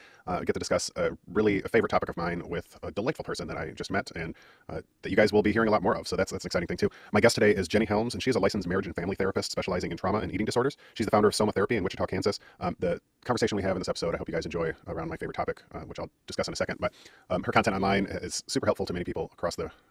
Uh, get to discuss a uh, really a favorite topic of mine with a delightful person that I just met and uh, that you guys will be hearing a lot more of so that's that's an exciting thing too my guest today is jenny helms and she is a licensed marriage and family therapist specializing in trauma and eating disorders she's the founder of soma therapy in wichita kansas um, the conversation we have in this episode i hope you guys enjoy around my favorite topic uh, which i'll discuss in a second but um, her content online is super helpful to many people across